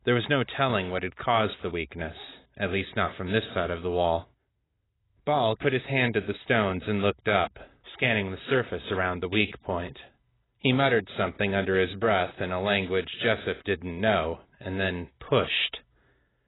There was no telling what had caused the weakness, at least not from this side of the wall. Baal put his hand to the stones and looked up, scanning the surface around the weak point. He muttered something under his breath in a language Jessup didn't know and then pushed.